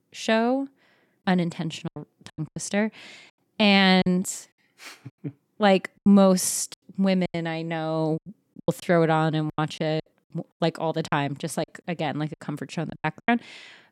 show, unintentional tongue twister. And like most women I know will throw it on and watch it like all the time. Just like, again, like a comfort show in the background,